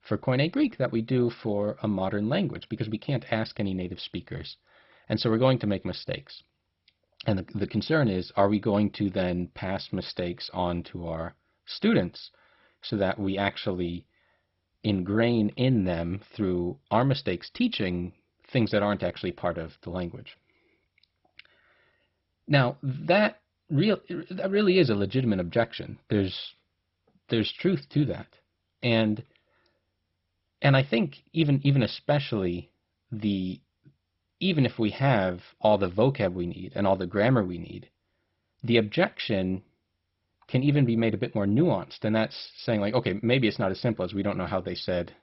for Koine Greek that we do for a modern language because we can't ask any native speakers, and so we're going to make mistakes. And the, the concern is: Are we going to then pass mistakes on to our students, so that we actually ingrain in them through our mistakes teaching things that aren't actually part of the language? Now that. Real that really is a legitimate objection. There's there's truth to that, and and I think even even especially the even if we have all the vocab we need and all the grammar we need, the objection can even be made a bit more nuanced. And that's saying like, okay, maybe it's not as simple as we don't know how they said